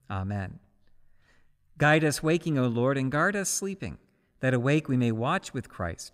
Amen. Guide us waking, O Lord, and guard us sleeping, that awake we may watch with Christ,